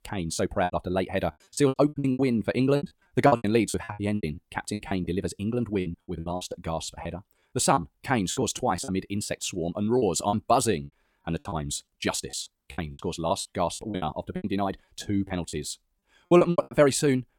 Kane, so proud after late header, seals opening win for England. The Guardian leads with happy ending. Captain Kane delivers England win with last gasp header. The Sun, Kane scores twice amid insect swarm and roars. I'm buzzing. And the Times, Justice. Kane scores last gasp winner after being denied two penalties. We'll look more at that very soon